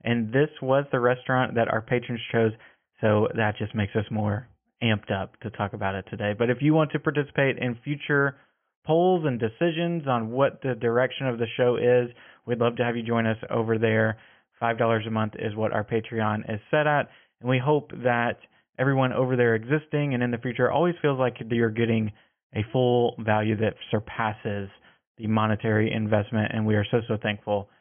And this was the restaurant that our patrons chose. So that just makes us more amped up to talk about it today. But if you want to participate in future polls and decisions on what the direction of the show is, we'd love to have you join us over there. $5 a month is what our Patreon is set at. And we hope that everyone over there, existing and in the future, always feels like you're getting a full value that surpasses the monetary investment and we are so so thankful